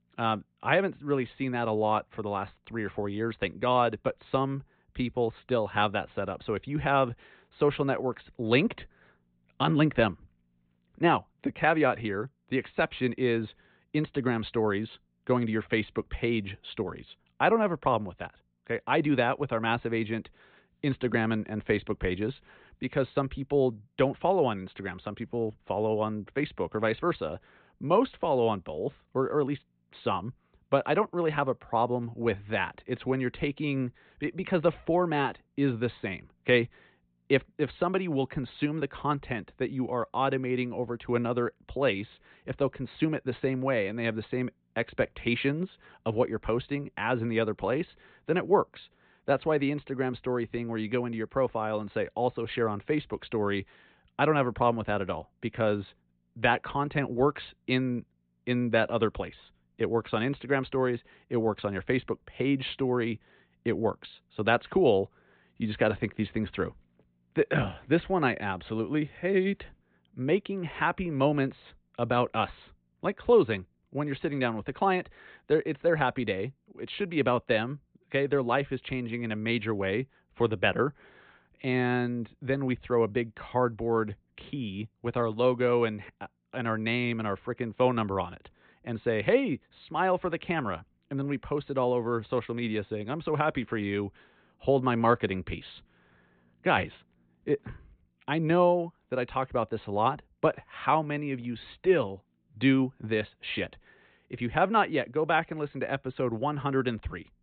I haven't really seen that a lot for the last three or four years, thank God. But some people still have that set up. So if you have social networks linked, unlink them. Now, the caveat here, the exception is, Instagram stories going to your Facebook page stories. I don't have a problem with that. Okay. I do that with our massive agent Instagram and and Facebook pages because some people don't follow on Instagram. Some people follow on Facebook or vice versa. Most follow on both, or, or at least some, but I don't really have a problem with that. It's when you're taking, because the format is the same. Okay. If, if somebody will consume the content that you are automating over to another place, if they'll consume it the same way and they have the same expectations of what you're posting as in the other place, then it works. That's why the Instagram story thing where you go into your profile and say also share on Facebook story, I don't have a problem with that at all because that content works in in that other place. It works on Instagram stories, it works on your Facebook page story it works. So that's cool. you just got to think these things through. The, uh, this one i absolutely hate making happy moments about us like closing when you're sitting down with a the client it's their happy day it should be about them okay their life is changing in a major way for the better and then we throw a big cardboard key with our logo and, and our name and our freaking phone number on it and say hey smile for the camera and then we post it all over social media saying i'm so happy for you hold my marketing piece guys it, I know that I talk about this a lot, but how many of you still do this shit? If you have not yet, go back and listen to episode 103.